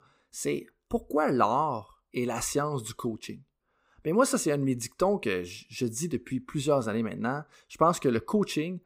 c'est pourquoi l'art et la science du coaching. Mais moi, ça c'est un de mes dictons que je, je dis depuis plusieurs années maintenant. Je pense que le coaching,